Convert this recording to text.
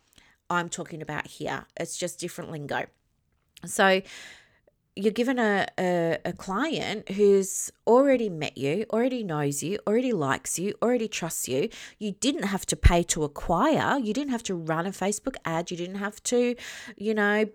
I'm talking about here. It's just different lingo. So, you're given a, a, a client who's already met you, already knows you, already likes you, already trusts you. You didn't have to pay to acquire, you didn't have to run a Facebook ad, you didn't have to, you know,